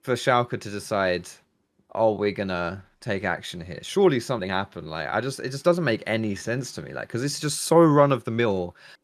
for Shalka to decide oh we're gonna take action here surely something happened like i just it just doesn't make any sense to me like because is just so run of the mill